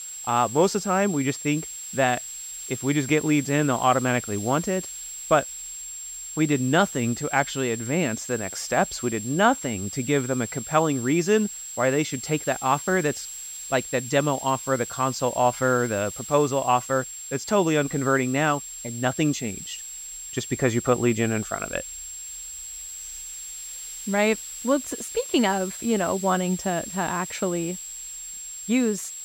uh, most of the time. We just think that if we just get leads in, they'll automatically want it, but. We did nothing to actually advance the next steps. We did nothing to give them a compelling reason why they should take that offer that's like the demo offer, the console offer, the proposal offer that's totally unconverting now. And nothing changed just because you put Legion in front of it. Right. Well, speaking of, you know, wanting to, to actually use